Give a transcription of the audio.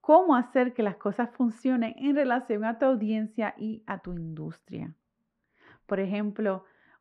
cómo hacer que las cosas funcionen en relación a tu audiencia y a tu industria. Por ejemplo,